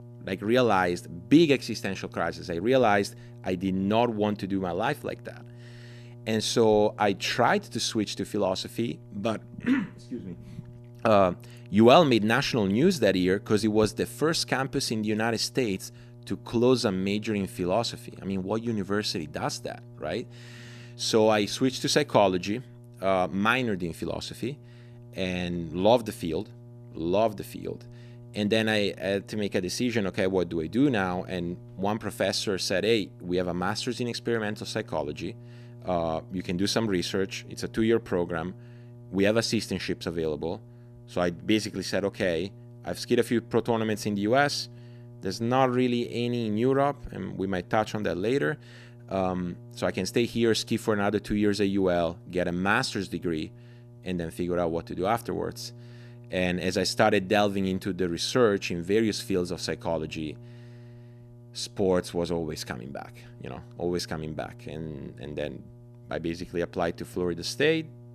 like realized big existential crisis i realized i did not want to do my life like that and so i tried to switch to philosophy but excuse me uh, UL made national news that year because it was the first campus in the United States to close a major in philosophy. I mean, what university does that, right? So I switched to psychology, uh, minored in philosophy, and loved the field, loved the field. And then I had to make a decision okay, what do I do now? And one professor said, hey, we have a master's in experimental psychology. Uh, you can do some research, it's a two year program, we have assistantships available. So, I basically said, okay, I've skied a few pro tournaments in the US. There's not really any in Europe, and we might touch on that later. Um, so, I can stay here, ski for another two years at UL, get a master's degree, and then figure out what to do afterwards. And as I started delving into the research in various fields of psychology, sports was always coming back, you know, always coming back. And, and then I basically applied to Florida State